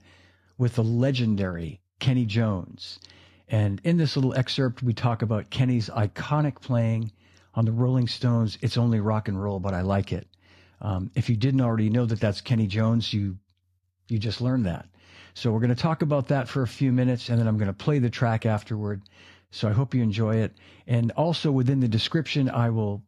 with the legendary Kenny Jones. And in this little excerpt, we talk about Kenny's iconic playing on the Rolling Stones. It's only rock and roll, but I like it. Um, if you didn't already know that, that's Kenny Jones. You you just learned that so we're going to talk about that for a few minutes and then i'm going to play the track afterward so i hope you enjoy it and also within the description i will